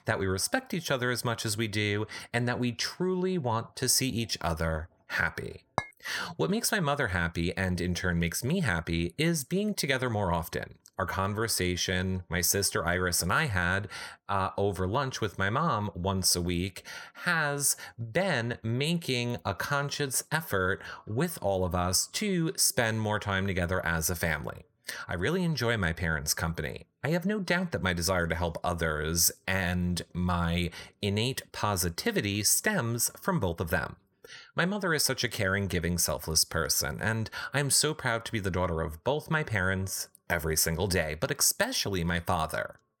that we respect each other as much as we do, and that we truly want to see each other happy. What makes my mother happy, and in turn makes me happy, is being together more often. Our conversation, my sister Iris and I had uh, over lunch with my mom once a week, has been making a conscious effort with all of us to spend more time together as a family. I really enjoy my parents' company. I have no doubt that my desire to help others and my innate positivity stems from both of them. My mother is such a caring, giving, selfless person, and I'm so proud to be the daughter of both my parents. Every single day, but especially my father.